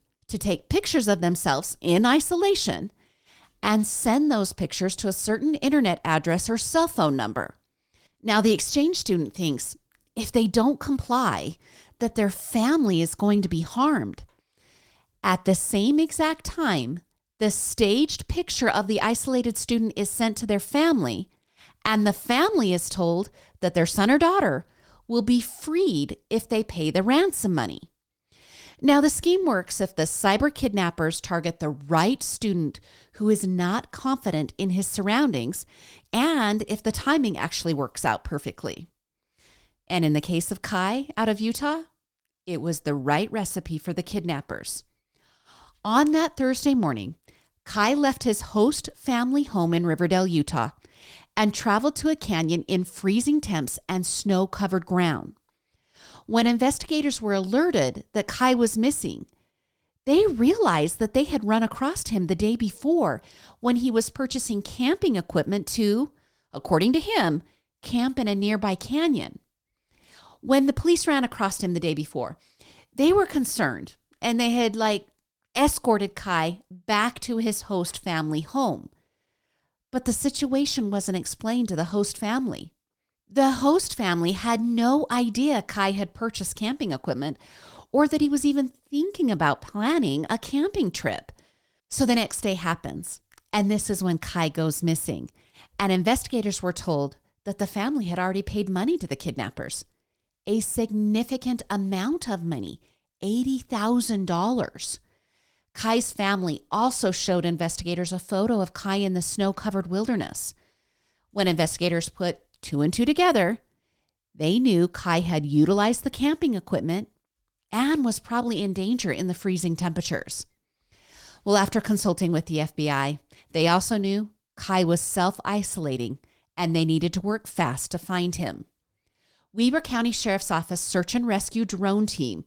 to take pictures of themselves in isolation and send those pictures to a certain internet address or cell phone number. Now, the exchange student thinks if they don't comply, that their family is going to be harmed. At the same exact time, the staged picture of the isolated student is sent to their family. And the family is told that their son or daughter will be freed if they pay the ransom money. Now, the scheme works if the cyber kidnappers target the right student who is not confident in his surroundings, and if the timing actually works out perfectly. And in the case of Kai out of Utah, it was the right recipe for the kidnappers. On that Thursday morning, Kai left his host family home in Riverdale, Utah. And traveled to a canyon in freezing temps and snow covered ground. When investigators were alerted that Kai was missing, they realized that they had run across him the day before when he was purchasing camping equipment to, according to him, camp in a nearby canyon. When the police ran across him the day before, they were concerned and they had like escorted Kai back to his host family home. But the situation wasn't explained to the host family. The host family had no idea Kai had purchased camping equipment or that he was even thinking about planning a camping trip. So the next day happens, and this is when Kai goes missing. And investigators were told that the family had already paid money to the kidnappers a significant amount of money $80,000. Kai's family also showed investigators a photo of Kai in the snow covered wilderness. When investigators put two and two together, they knew Kai had utilized the camping equipment and was probably in danger in the freezing temperatures. Well, after consulting with the FBI, they also knew Kai was self isolating and they needed to work fast to find him. Weber County Sheriff's Office search and rescue drone team.